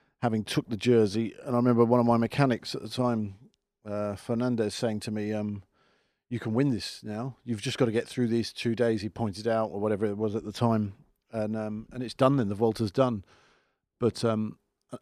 having took the jersey and i remember one of my mechanics at the time uh fernandez saying to me um you can win this now. You've just got to get through these two days. He pointed out, or whatever it was at the time, and um, and it's done. Then the vault is done. But um,